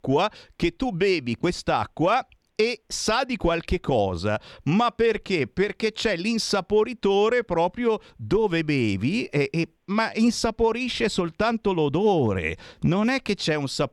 che tu bevi quest'acqua. E sa di qualche cosa, ma perché? Perché c'è l'insaporitore proprio dove bevi e. e ma insaporisce soltanto l'odore, non è che c'è un